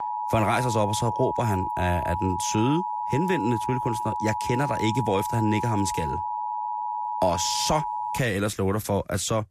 For han rejser sig op, og så råber han af, af den søde henvendende tryllekunstner, jeg kender der ikke, hvor efter han nikker ham en skalle. Og så kan jeg ellers love dig for, at så